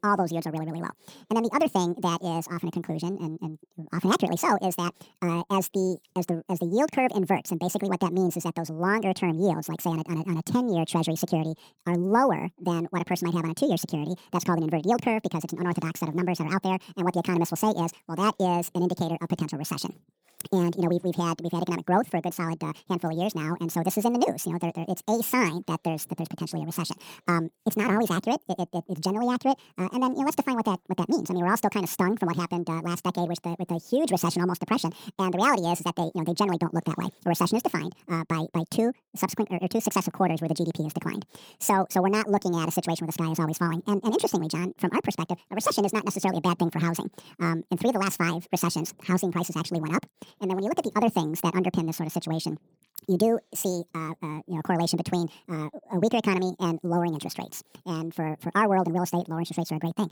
all those yields are really, really low. And then the other thing that is often a conclusion and and Often accurately so, is that uh, as, the, as, the, as the yield curve inverts, and basically what that means is that those longer term yields, like say on a 10 on a, on a year Treasury security, are lower than what a person might have on a two year security. That's called an inverted yield curve because it's an unorthodox set of numbers that are out there. And what the economists will say is well, that is an indicator of potential recession and you know we've we've had we've had economic growth for a good solid uh, handful of years now and so this is in the news you know there, there, it's a sign that there's that there's potentially a recession um it's not always accurate. it, it, it it's generally accurate. Uh, and then, you know, let's define what that what that means. I mean, we're all still kind of stung from what happened uh, last decade with the with the huge recession, almost depression. And the reality is is that they, you know, they generally don't look that way. A recession is defined uh, by by two subsequent or, or two successive quarters where the gdp has declined so so we're not looking at a situation where the sky is always falling and and interestingly john from our perspective a recession is not necessarily a bad thing for housing um, in three of the last five recessions housing prices actually went up and then when you look at the other things that underpin this sort of situation you do see, uh, uh, you know, a correlation between uh, a weaker economy and lowering interest rates. And for for our world in real estate, lower interest rates are a great thing.